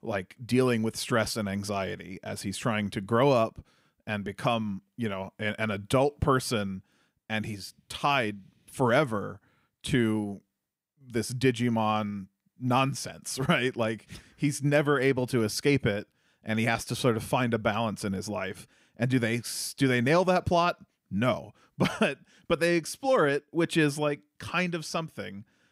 like, dealing with stress and anxiety as he's trying to grow up and become, you know, an, an adult person. And he's tied forever to this Digimon nonsense, right? Like, he's never able to escape it. And he has to sort of find a balance in his life. And do they do they nail that plot? No, but but they explore it, which is like kind of something.